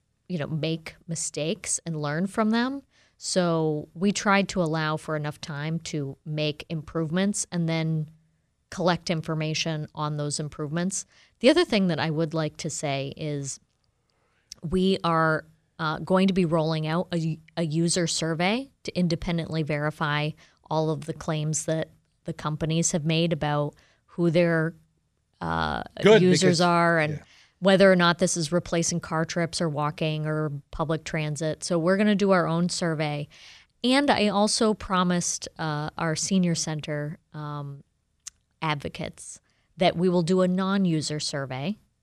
you know make mistakes and learn from them. So we tried to allow for enough time to make improvements and then collect information on those improvements. The other thing that I would like to say is we are uh, going to be rolling out a, a user survey to independently verify all of the claims that the companies have made about who their uh, Good, users because, are and yeah. whether or not this is replacing car trips or walking or public transit. So we're going to do our own survey. And I also promised uh, our senior center um, advocates. That we will do a non-user survey